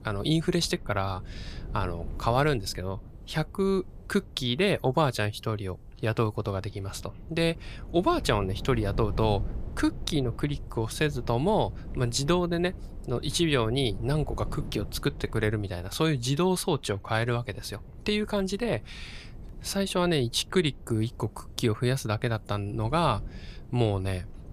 、インフレしてからあの変わるんですけど、100クッキーでおばあちゃん1人を雇うことができますと。で、おばあちゃんをね、1人雇うと、クッキーのクリックをせずとも、自動でね、1秒に何個かクッキーを作ってくれるみたいな、そういう自動装置を変えるわけですよ。っていう感じで、最初はね、1クリック1個クッキーを増やすだけだったのが、もうね